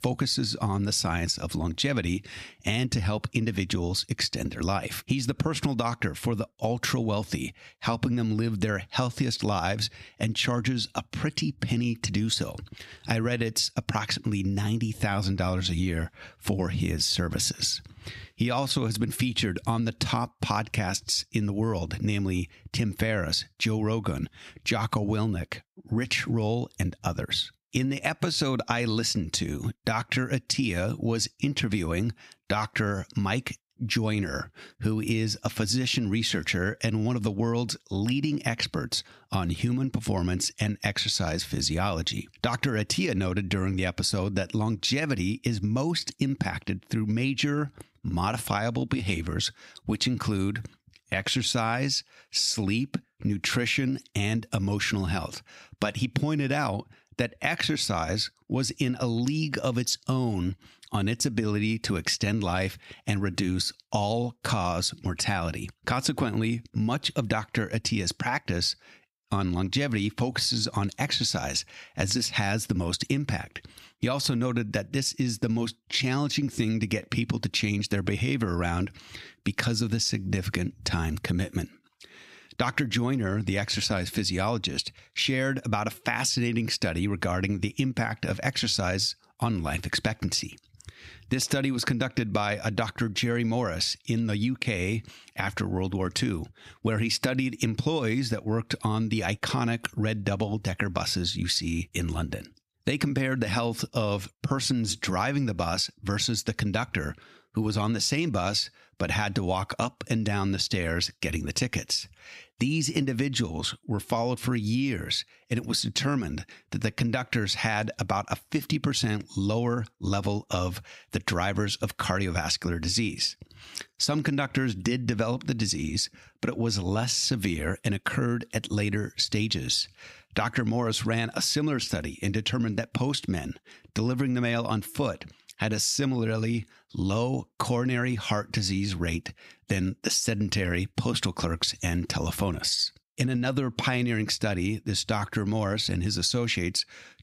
focuses on the science of longevity and to help individuals extend their life. He's the personal doctor for the ultra wealthy, helping them live their healthiest lives, and charges a pretty penny to do so. I read it's approximately ninety thousand dollars a year for his services. He also has been featured on the top podcasts in the world, namely Tim Ferriss, Joe Rogan, Jocko Wilnick, Rich Roll, and others. In the episode I listened to, Dr. Atiyah was interviewing Dr. Mike Joyner, who is a physician researcher and one of the world's leading experts on human performance and exercise physiology. Dr. Atiyah noted during the episode that longevity is most impacted through major. Modifiable behaviors, which include exercise, sleep, nutrition, and emotional health. But he pointed out that exercise was in a league of its own on its ability to extend life and reduce all cause mortality. Consequently, much of Dr. Atiyah's practice on longevity focuses on exercise, as this has the most impact. He also noted that this is the most challenging thing to get people to change their behavior around because of the significant time commitment. Dr. Joyner, the exercise physiologist, shared about a fascinating study regarding the impact of exercise on life expectancy. This study was conducted by a Dr. Jerry Morris in the UK after World War II, where he studied employees that worked on the iconic red double decker buses you see in London. They compared the health of persons driving the bus versus the conductor who was on the same bus but had to walk up and down the stairs getting the tickets. These individuals were followed for years, and it was determined that the conductors had about a 50% lower level of the drivers of cardiovascular disease. Some conductors did develop the disease, but it was less severe and occurred at later stages. Dr Morris ran a similar study and determined that postmen delivering the mail on foot had a similarly low coronary heart disease rate than the sedentary postal clerks and telephonists. In another pioneering study, this Dr Morris and his associates